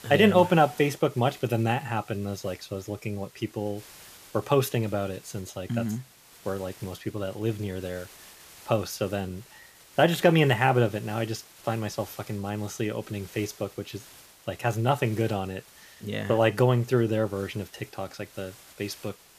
I didn't open up Facebook much, but then that happened as like so I was looking what people were posting about it, since like that's mm-hmm. where like most people that live near their post. So then that just got me in the habit of it. Now I just find myself fucking mindlessly opening Facebook, which is like has nothing good on it. Yeah. But like going through their version of TikToks, like the Facebook